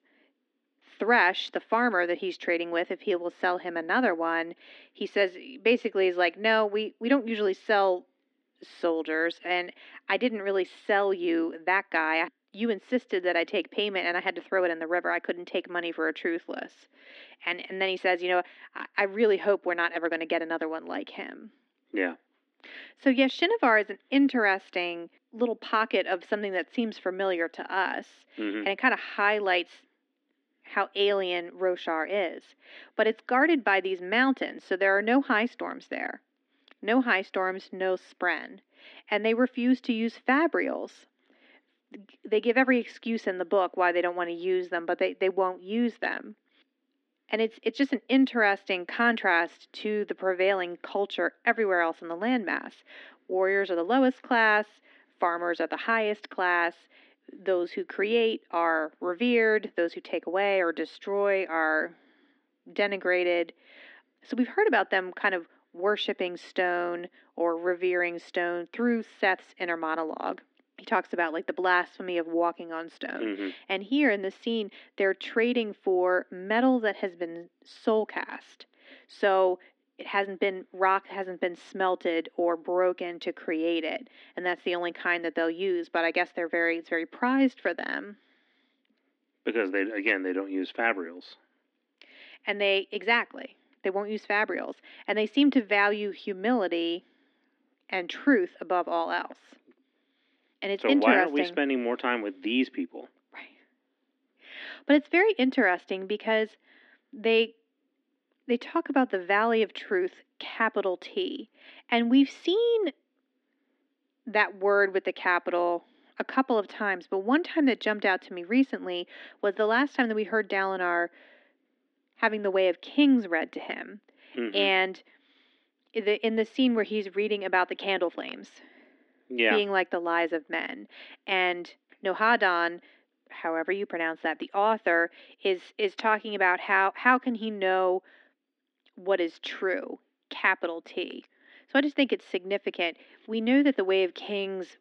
Thresh, the farmer that he's trading with, if he will sell him another one, he says, basically is like, "No, we, we don't usually sell soldiers, and I didn't really sell you that guy." I you insisted that I take payment, and I had to throw it in the river. I couldn't take money for a truthless, and and then he says, you know, I, I really hope we're not ever going to get another one like him. Yeah. So yes, yeah, Shinovar is an interesting little pocket of something that seems familiar to us, mm-hmm. and it kind of highlights how alien Roshar is. But it's guarded by these mountains, so there are no high storms there, no high storms, no spren, and they refuse to use fabrials. They give every excuse in the book why they don't want to use them, but they, they won't use them. And it's, it's just an interesting contrast to the prevailing culture everywhere else in the landmass. Warriors are the lowest class, farmers are the highest class. Those who create are revered, those who take away or destroy are denigrated. So we've heard about them kind of worshiping stone or revering stone through Seth's inner monologue. He talks about like the blasphemy of walking on stone, mm-hmm. and here in this scene, they're trading for metal that has been soul cast, so it hasn't been rock hasn't been smelted or broken to create it, and that's the only kind that they'll use. But I guess they're very it's very prized for them because they again they don't use fabrials, and they exactly they won't use fabrials, and they seem to value humility and truth above all else. And it's so interesting. Why are we spending more time with these people? Right. But it's very interesting because they they talk about the valley of truth capital T. And we've seen that word with the capital a couple of times, but one time that jumped out to me recently was the last time that we heard Dalinar having the Way of Kings read to him. Mm-hmm. And in the in the scene where he's reading about the candle flames. Yeah. being like the lies of men and nohadan however you pronounce that the author is is talking about how how can he know what is true capital t so i just think it's significant we know that the way of kings